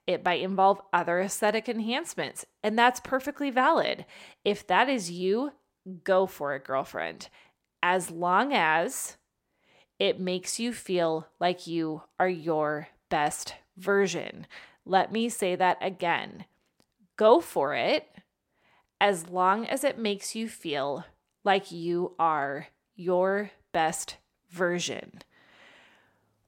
It might involve other aesthetic enhancements. And that's perfectly valid. If that is you, go for it, girlfriend, as long as it makes you feel like you are your best version. Let me say that again go for it, as long as it makes you feel like you are your best version.